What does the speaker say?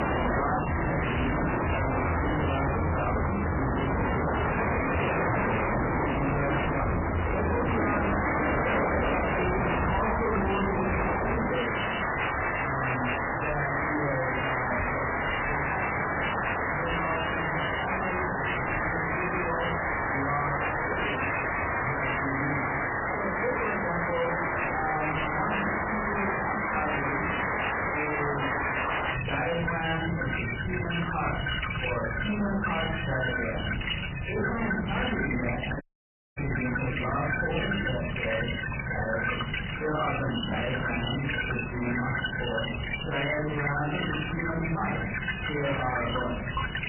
and the bots see that the name of the site is Interactive Biology, it's going to think, okay maybe this is relevant to interactive biology but it goes beyond that it also goes to the keywords um, that you are um, that the titles i'm sorry it goes also to the titles of the individual blog posts that you make so if for example um, one of the keywords i'm targeting is diagram of the human heart or human heart diagrams. If I am targeting that, I could make a blog post that says, "Diagram. Here are some diagrams of the human heart. Or diagrams of the human heart. Here are a bunch.